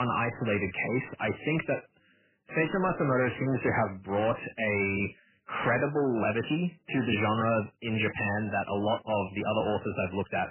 isolated case, I think that Seicho Matsumoto seems to have brought a. Incredible levity to the genre in Japan that a lot of the other authors I've looked at